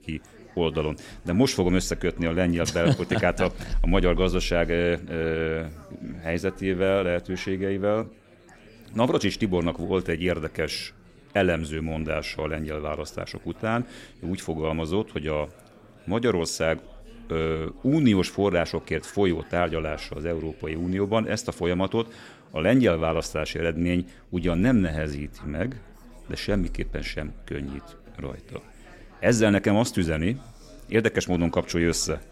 Oldalon. De most fogom összekötni a lengyel belpolitikát a, a magyar gazdaság e, e, helyzetével, lehetőségeivel. Navracsis Tibornak volt egy érdekes elemző a lengyel választások után. Ő úgy fogalmazott, hogy a Magyarország e, uniós forrásokért folyó tárgyalása az Európai Unióban ezt a folyamatot a lengyel választási eredmény ugyan nem nehezíti meg, de semmiképpen sem könnyít rajta. Ezzel nekem azt üzeni, érdekes módon kapcsolja össze